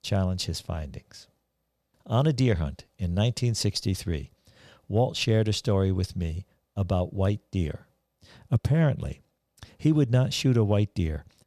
challenge his findings. On a deer hunt in nineteen sixty three, Walt shared a story with me about white deer. Apparently, he would not shoot a white deer,